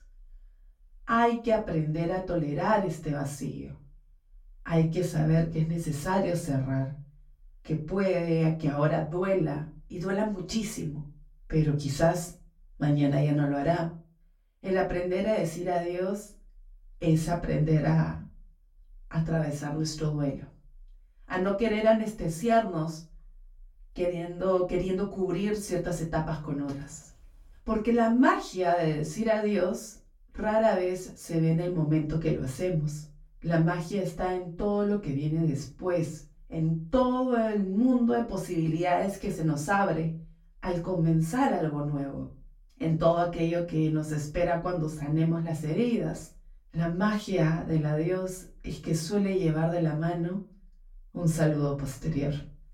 Hay que aprender a tolerar este vacío. Hay que saber que es necesario cerrar, que puede, a que ahora duela, y duela muchísimo pero quizás mañana ya no lo hará el aprender a decir adiós es aprender a, a atravesar nuestro duelo a no querer anestesiarnos queriendo queriendo cubrir ciertas etapas con otras porque la magia de decir adiós rara vez se ve en el momento que lo hacemos la magia está en todo lo que viene después en todo el mundo de posibilidades que se nos abre al comenzar algo nuevo, en todo aquello que nos espera cuando sanemos las heridas, la magia de la Dios es que suele llevar de la mano un saludo posterior.